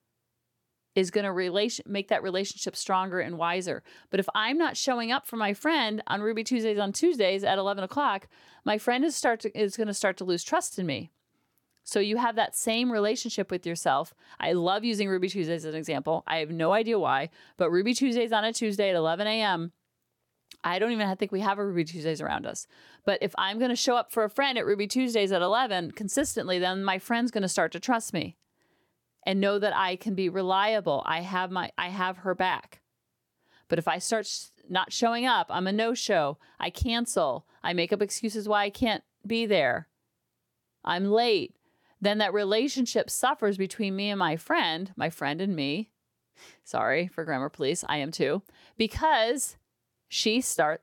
is going relacion- to make that relationship stronger and wiser. But if I'm not showing up for my friend on Ruby Tuesdays on Tuesdays at 11 o'clock, my friend is going to is gonna start to lose trust in me. So you have that same relationship with yourself. I love using Ruby Tuesdays as an example. I have no idea why, but Ruby Tuesdays on a Tuesday at 11 a.m. I don't even think we have a Ruby Tuesdays around us. But if I'm going to show up for a friend at Ruby Tuesdays at 11 consistently, then my friend's going to start to trust me and know that I can be reliable. I have my I have her back. But if I start not showing up, I'm a no-show. I cancel. I make up excuses why I can't be there. I'm late then that relationship suffers between me and my friend my friend and me sorry for grammar police i am too because she start